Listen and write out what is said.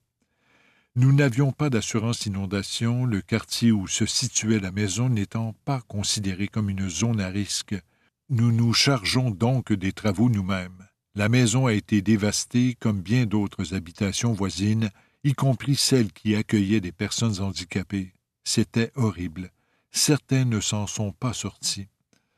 Nous n'avions pas d'assurance inondation, le quartier où se situait la maison n'étant pas considéré comme une zone à risque. Nous nous chargeons donc des travaux nous-mêmes. La maison a été dévastée comme bien d'autres habitations voisines, y compris celle qui accueillait des personnes handicapées. C'était horrible. Certains ne s'en sont pas sortis.